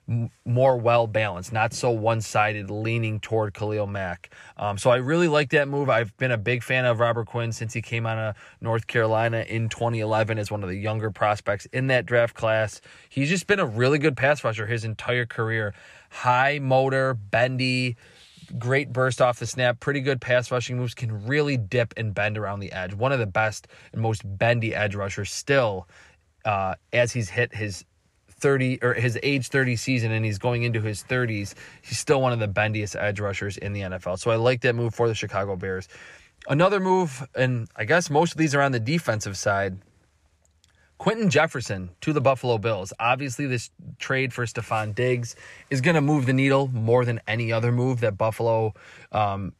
More well balanced, not so one sided, leaning toward Khalil Mack. Um, so I really like that move. I've been a big fan of Robert Quinn since he came out of North Carolina in 2011 as one of the younger prospects in that draft class. He's just been a really good pass rusher his entire career. High motor, bendy, great burst off the snap, pretty good pass rushing moves, can really dip and bend around the edge. One of the best and most bendy edge rushers still uh, as he's hit his. 30 or his age 30 season, and he's going into his 30s. He's still one of the bendiest edge rushers in the NFL. So, I like that move for the Chicago Bears. Another move, and I guess most of these are on the defensive side Quentin Jefferson to the Buffalo Bills. Obviously, this trade for Stefan Diggs is going to move the needle more than any other move that Buffalo um,